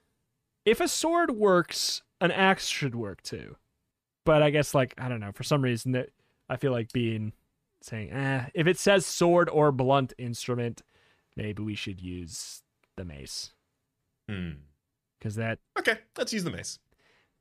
If a sword works, an axe should work too. But I guess, like, I don't know. For some reason, that I feel like being saying, eh, if it says sword or blunt instrument, maybe we should use the mace. Hmm. Because that. Okay, let's use the mace.